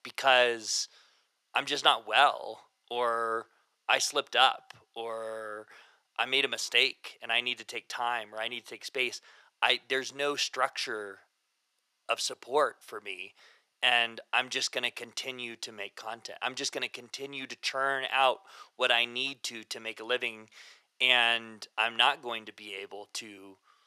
because i'm just not well or i slipped up or i made a mistake and i need to take time or i need to take space i there's no structure of support for me and i'm just going to continue to make content i'm just going to continue to churn out what i need to to make a living and i'm not going to be able to